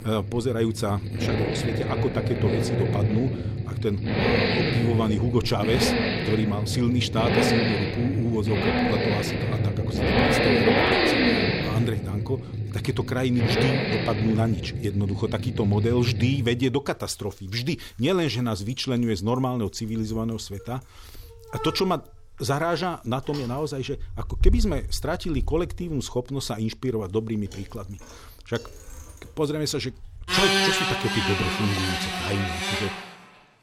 pozerajúca všade vo svete, ako takéto veci dopadnú, ak ten obdivovaný Hugo Chávez, ktorý mal silný štát a silnú ruku v úvozovkách podľa toho asi to a tak, ako si to predstavuje Robert Fico a Andrej Danko, takéto krajiny vždy dopadnú na nič. Jednoducho takýto model vždy vedie do katastrofy. Vždy. Nielenže nás vyčlenuje z normálneho civilizovaného sveta. A to, čo má zaráža na tom je naozaj, že ako keby sme stratili kolektívnu schopnosť sa inšpirovať dobrými príkladmi. Však pozrieme sa, že čo, je, čo, sú také tie dobre fungujúce krajiny? Akože,